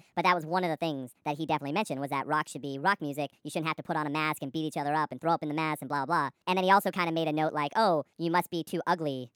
but that was one of the things that he definitely mentioned was that rock should be rock music. You shouldn't have to put on a mask and beat each other up and throw up in the mask and blah blah blah. And then he also kind of made a note like, "Oh, you must be too ugly